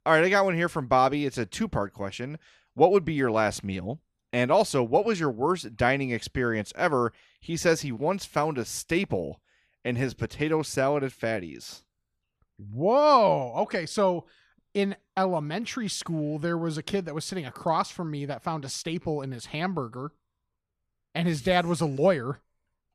All right, I got one here from Bobby. It's a two part question. What would be your last meal? And also, what was your worst dining experience ever? He says he once found a staple in his potato salad at fatties. Whoa. Okay, so in elementary school there was a kid that was sitting across from me that found a staple in his hamburger, and his dad was a lawyer.